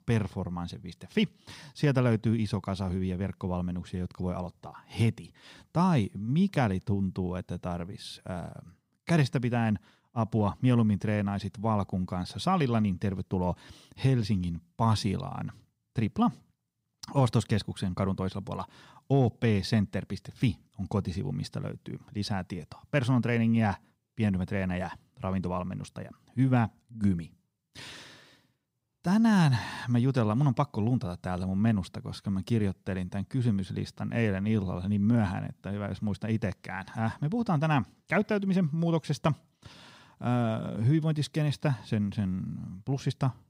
Sieltä löytyy iso kasa hyviä verkkovalmennuksia, jotka voi aloittaa heti. Tai mikäli tuntuu, että tarvis äh, kädestä pitäen apua, mieluummin treenaisit valkun kanssa salilla, niin tervetuloa Helsingin Pasilaan. Tripla. Ostoskeskuksen kadun toisella puolella opcenter.fi on kotisivu, mistä löytyy lisää tietoa. Personal trainingia, pieni- ja treenäjä ravintovalmennusta ja hyvä gymi. Tänään me jutellaan, mun on pakko luntata täältä mun menusta, koska mä kirjoittelin tämän kysymyslistan eilen illalla niin myöhään, että hyvä jos muista itsekään. Äh, me puhutaan tänään käyttäytymisen muutoksesta, äh, hyvinvointiskenistä, sen, sen, plussista,